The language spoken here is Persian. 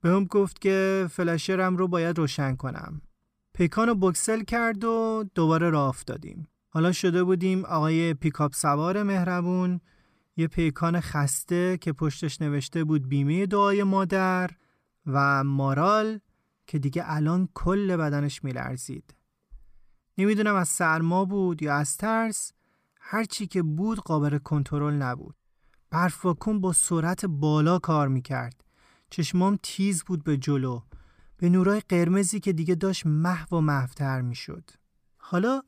به هم گفت که فلاشرم رو باید روشن کنم. رو بکسل کرد و دوباره راه افتادیم. حالا شده بودیم آقای پیکاپ سوار مهربون، یه پیکان خسته که پشتش نوشته بود بیمه دعای مادر و مارال که دیگه الان کل بدنش میلرزید. نمیدونم از سرما بود یا از ترس، هر چی که بود قابل کنترل نبود. برفاکون با سرعت بالا کار میکرد. چشمام تیز بود به جلو به نورای قرمزی که دیگه داشت محو و مهتر میشد حالا